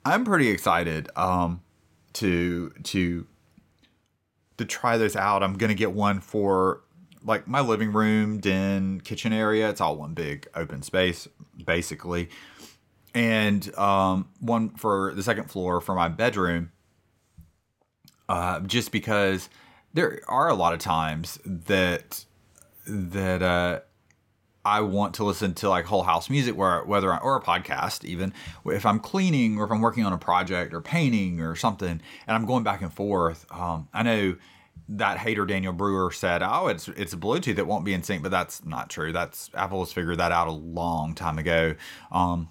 i'm pretty excited um to to to try this out i'm going to get one for like my living room den kitchen area it's all one big open space basically and um, one for the second floor for my bedroom uh, just because there are a lot of times that that uh I want to listen to like whole house music, where whether or a podcast, even if I'm cleaning or if I'm working on a project or painting or something, and I'm going back and forth. Um, I know that hater Daniel Brewer said, "Oh, it's it's a Bluetooth that won't be in sync," but that's not true. That's Apple has figured that out a long time ago um,